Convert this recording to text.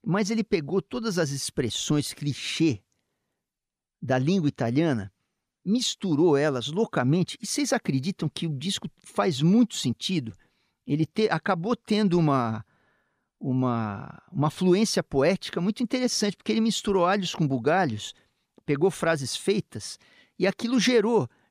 Mas ele pegou todas as expressões clichê da língua italiana. Misturou elas loucamente, e vocês acreditam que o disco faz muito sentido? Ele ter, acabou tendo uma uma uma fluência poética muito interessante, porque ele misturou alhos com bugalhos, pegou frases feitas, e aquilo gerou,